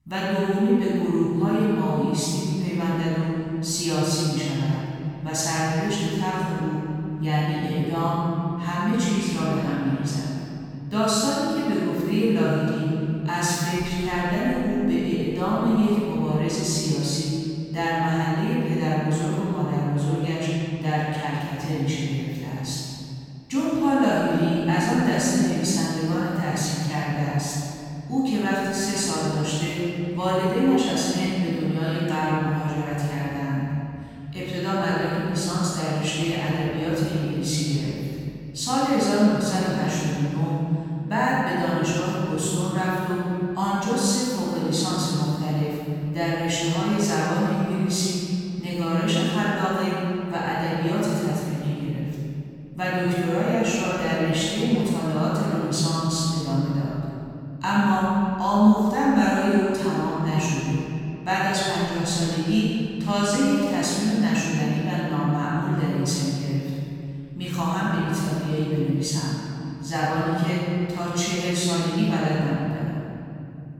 و دومی به گروه های ماویستی می و سیاسی می شود و سرنوشت تلخ او یعنی اعدام همه چیز را به هم می ریزد. داستانی که به گفته لاهیری از فکر کردن او به اعدام یک مبارز سیاسی در محله پدر بزرگ و مادر بزرگش در کلکته ریشه گرفته است. جون لاهیری از آن دسته نویسندگان تحصیل کرده است او که وقتی سه سال داشته والدینش از هند به دنیای غرب مهاجرت کردند ابتدا مدرک لیسانس در رشته ادبیات انگلیسی گرفت سال 1989 بعد به دانشگاه بوستون رفت و آنجا سه فوق لیسانس مختلف در رشته های زبان انگلیسی، نگارش خلاقه و ادبیات تطبیقی گرفت و دکترایش را در رشته مطالعات رنسانس ادامه داد. اما آموختم برای او تمام نشده. بعد از پنجاه سالگی تازه یک تصمیم نشدنی و نامعمول در این سن گرفت. می خواهم به ایتالیایی بنویسم. زبانی که تا چهل سالگی بلد نبودم.